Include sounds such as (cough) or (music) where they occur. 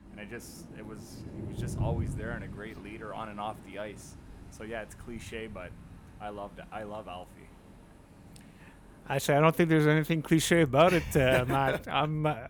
and I just it was he was just always there and a great leader on and off the ice. So yeah, it's cliché but I loved I love Alfie. Yeah. Actually, I don't think there's anything cliché about it. Uh, Matt. (laughs) I'm